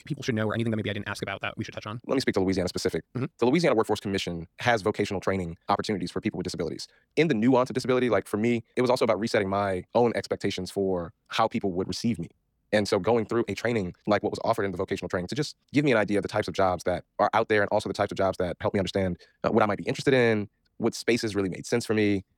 people should know or anything that maybe i didn't ask about that we should touch on let me speak to louisiana specific mm-hmm. the louisiana workforce commission has vocational training opportunities for people with disabilities in the nuance of disability like for me it was also about resetting my own expectations for how people would receive me and so going through a training like what was offered in the vocational training to just Give me an idea of the types of jobs that are out there and also the types of jobs that help me understand uh, what I might be interested in, what spaces really made sense for me.